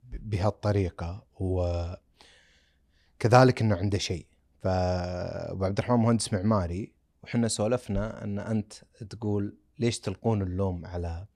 بهالطريقه كذلك انه عنده شيء فابو عبد الرحمن مهندس معماري وحنا سولفنا ان انت تقول ليش تلقون اللوم على